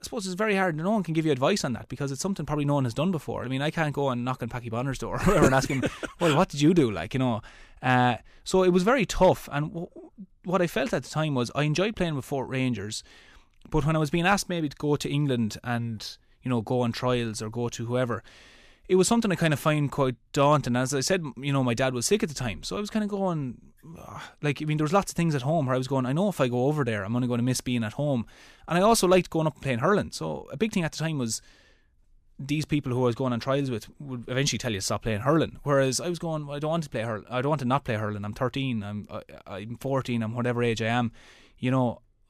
I suppose it's very hard. No one can give you advice on that because it's something probably no one has done before. I mean, I can't go and knock on Packy Bonner's door and ask him, well, what did you do? Like, you know. Uh, so it was very tough. And. Well, what I felt at the time was I enjoyed playing with Fort Rangers, but when I was being asked maybe to go to England and you know go on trials or go to whoever, it was something I kind of find quite daunting. As I said, you know my dad was sick at the time, so I was kind of going like I mean there was lots of things at home where I was going. I know if I go over there, I'm only going to miss being at home, and I also liked going up and playing hurling. So a big thing at the time was. These people who I was going on trials with would eventually tell you to stop playing hurling. Whereas I was going, well, I don't want to play hurling, I don't want to not play hurling. I'm 13, I'm, I'm 14, I'm whatever age I am. You